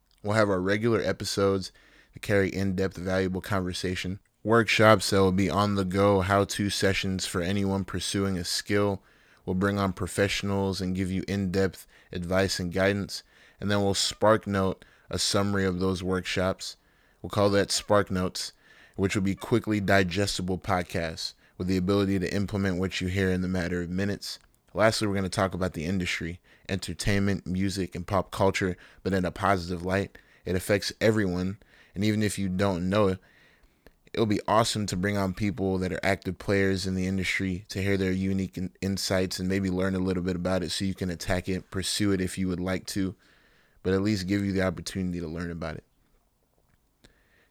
We'll have our regular episodes that carry in-depth valuable conversation. Workshops that will be on the go, how-to sessions for anyone pursuing a skill. We'll bring on professionals and give you in-depth advice and guidance. And then we'll SparkNote a summary of those workshops. We'll call that spark SparkNotes, which will be quickly digestible podcasts with the ability to implement what you hear in the matter of minutes. Lastly, we're going to talk about the industry, entertainment, music, and pop culture, but in a positive light. It affects everyone. And even if you don't know it, it'll be awesome to bring on people that are active players in the industry to hear their unique insights and maybe learn a little bit about it so you can attack it, pursue it if you would like to, but at least give you the opportunity to learn about it.